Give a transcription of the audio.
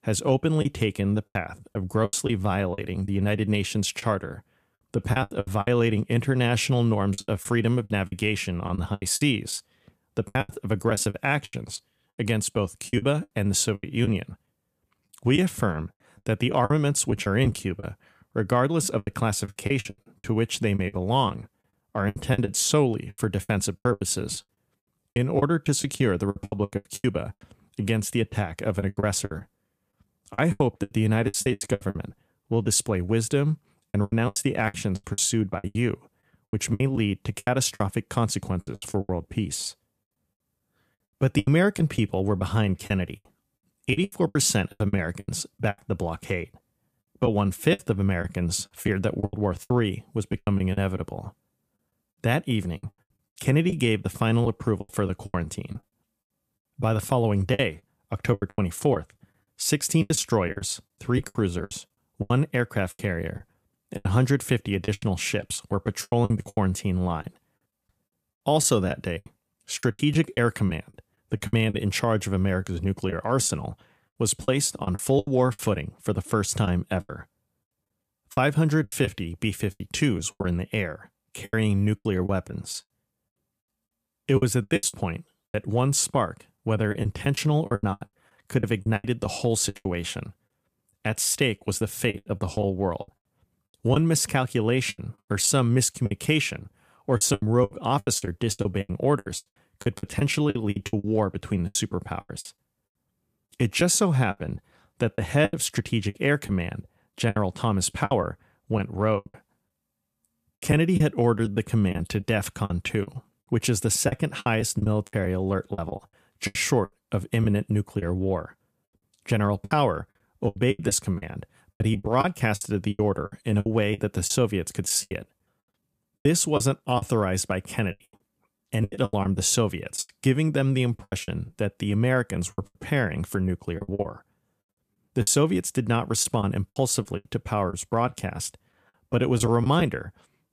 has openly taken the path of grossly violating the United Nations Charter, the path of violating international norms of freedom of navigation on the high seas, the path of aggressive actions against both Cuba and the Soviet Union. We affirm that the armaments which are in Cuba, regardless of the classification to which they may belong, are intended solely for defensive purposes. In order to secure the Republic of Cuba, Against the attack of an aggressor. I hope that the United States government will display wisdom and renounce the actions pursued by you, which may lead to catastrophic consequences for world peace. But the American people were behind Kennedy. 84% of Americans backed the blockade, but one fifth of Americans feared that World War III was becoming inevitable. That evening, Kennedy gave the final approval for the quarantine. By the following day, October 24th, 16 destroyers, three cruisers, one aircraft carrier, and 150 additional ships were patrolling the quarantine line. Also that day, Strategic Air Command, the command in charge of America's nuclear arsenal, was placed on full war footing for the first time ever. 550 B 52s were in the air, carrying nuclear weapons. It was at this point that one spark, whether intentional or not, could have ignited the whole situation. At stake was the fate of the whole world. One miscalculation, or some miscommunication, or some rogue officer disobeying orders could potentially lead to war between the superpowers. It just so happened that the head of Strategic Air Command, General Thomas Power, went rogue. Kennedy had ordered the command to DEFCON 2, which is the second highest military alert level. Just short of imminent nuclear war. General Power obeyed this command, but he broadcasted the order in a way that the Soviets could see it. This wasn't authorized by Kennedy, and it alarmed the Soviets, giving them the impression that the Americans were preparing for nuclear war. The Soviets did not respond impulsively to Power's broadcast, but it was a reminder